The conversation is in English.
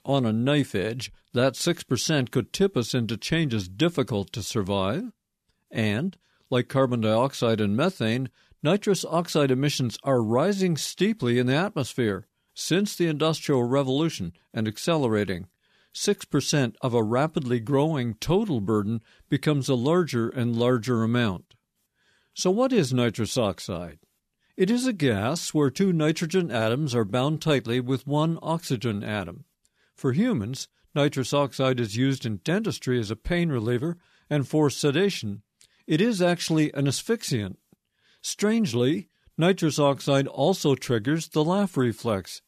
on a knife edge, that 6% could tip us into changes difficult to survive. And like carbon dioxide and methane, nitrous oxide emissions are rising steeply in the atmosphere since the Industrial Revolution and accelerating. 6% of a rapidly growing total burden becomes a larger and larger amount. So, what is nitrous oxide? It is a gas where two nitrogen atoms are bound tightly with one oxygen atom. For humans, nitrous oxide is used in dentistry as a pain reliever and for sedation. It is actually an asphyxiant. Strangely, nitrous oxide also triggers the laugh reflex.